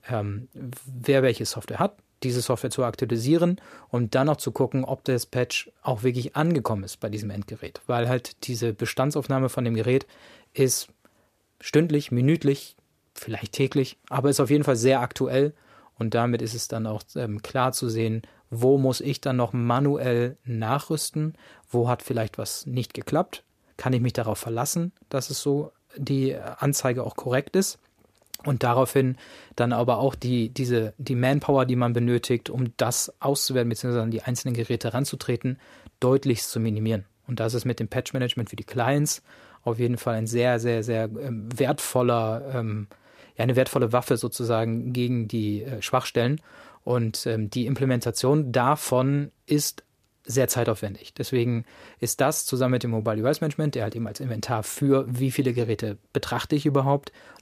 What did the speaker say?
ähm, wer welche Software hat, diese Software zu aktualisieren und um dann auch zu gucken, ob das Patch auch wirklich angekommen ist bei diesem Endgerät. Weil halt diese Bestandsaufnahme von dem Gerät ist stündlich, minütlich, vielleicht täglich, aber ist auf jeden Fall sehr aktuell. Und damit ist es dann auch ähm, klar zu sehen, wo muss ich dann noch manuell nachrüsten? Wo hat vielleicht was nicht geklappt? Kann ich mich darauf verlassen, dass es so die Anzeige auch korrekt ist? Und daraufhin dann aber auch die, diese, die Manpower, die man benötigt, um das auszuwerten, beziehungsweise an die einzelnen Geräte ranzutreten, deutlich zu minimieren. Und das ist mit dem Patch-Management für die Clients auf jeden Fall ein sehr sehr, sehr ähm, wertvoller, ähm, ja, eine wertvolle Waffe sozusagen gegen die äh, Schwachstellen. Und ähm, die Implementation davon ist sehr zeitaufwendig. Deswegen ist das zusammen mit dem Mobile Device Management, der halt eben als Inventar für wie viele Geräte betrachte ich überhaupt,